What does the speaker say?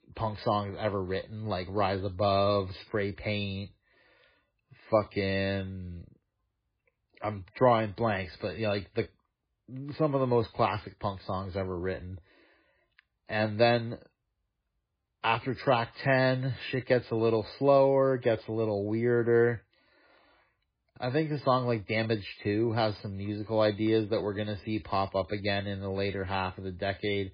punk songs ever written like rise above, spray paint, fucking I'm drawing blanks, but yeah, like the some of the most classic punk songs ever written. And then after track 10, shit gets a little slower, gets a little weirder. I think a song like Damage 2 has some musical ideas that we're going to see pop up again in the later half of the decade